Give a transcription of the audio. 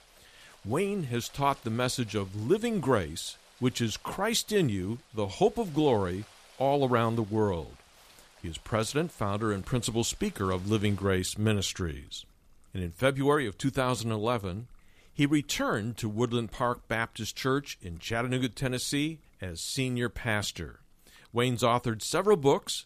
Wayne has taught the message of living grace. Which is Christ in You, the hope of glory, all around the world. He is president, founder, and principal speaker of Living Grace Ministries. And in February of 2011, he returned to Woodland Park Baptist Church in Chattanooga, Tennessee, as senior pastor. Wayne's authored several books.